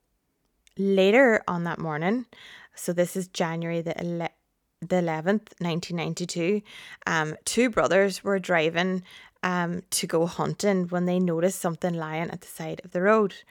later on that morning, so this is January the eleventh, nineteen ninety two. Um, two brothers were driving, um, to go hunting when they noticed something lying at the side of the road.